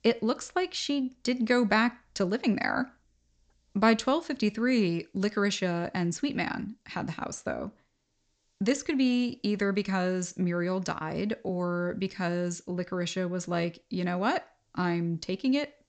it looks like she did go back to living there. By 1253, Licoricia and Sweetman had the house, though. This could be either because Muriel died or because Licoricia was like, you know what, I'm taking it